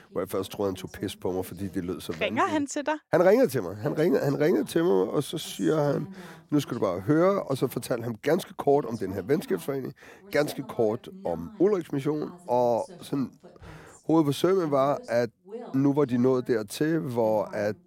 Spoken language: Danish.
hvor jeg først troede, at han tog pis på mig, fordi det lød så vildt. Ringer han til dig? Han ringede til mig. Han ringede, han ringede til mig, og så siger han, nu skal du bare høre, og så fortalte han ganske kort om den her venskabsforening, ganske kort om Ulriks mission, og sådan hovedet var, at nu var de nået dertil, hvor at